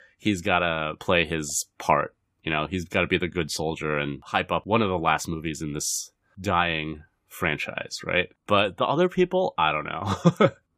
He's got to play his part, you know? He's got to be the good soldier and hype up one of the last movies in this dying franchise, right? But the other people, I don't know.